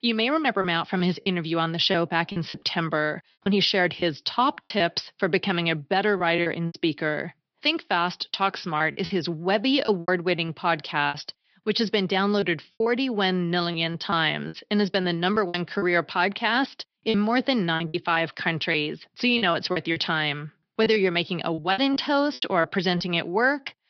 You may remember Matt from his interview on the show back in September when he shared his top tips for becoming a better writer and speaker. Think Fast Talk Smart is his Webby award winning podcast. Which has been downloaded 41 million times and has been the number one career podcast in more than 95 countries. So, you know, it's worth your time. Whether you're making a wedding toast or presenting at work,